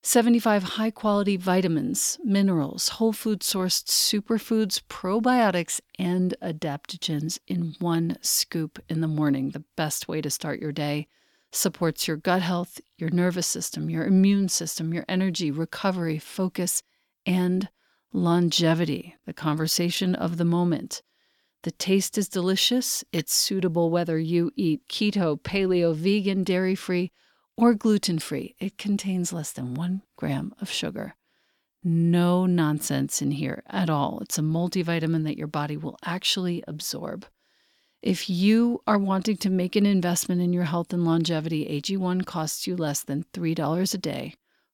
75 high quality vitamins, minerals, whole food sourced superfoods, probiotics, and adaptogens in one scoop in the morning. The best way to start your day supports your gut health, your nervous system, your immune system, your energy, recovery, focus. And longevity, the conversation of the moment. The taste is delicious. It's suitable whether you eat keto, paleo, vegan, dairy free, or gluten free. It contains less than one gram of sugar. No nonsense in here at all. It's a multivitamin that your body will actually absorb. If you are wanting to make an investment in your health and longevity, AG1 costs you less than $3 a day.